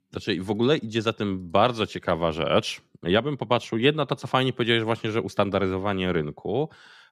Znaczy, w ogóle idzie za tym bardzo ciekawa rzecz. Ja bym popatrzył Jedna to, co fajnie powiedziałeś, właśnie, że ustandaryzowanie rynku,